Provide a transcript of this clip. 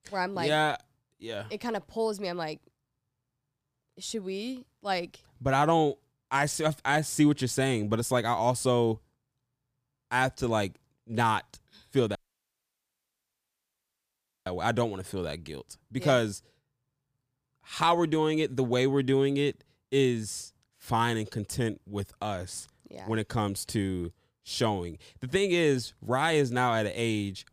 where i'm like yeah yeah it kind of pulls me i'm like should we like but i don't i see, I see what you're saying but it's like i also I have to like not feel that way i don't want to feel that guilt because yeah. How we're doing it, the way we're doing it is fine and content with us yeah. when it comes to showing. The thing is, Rye is now at an age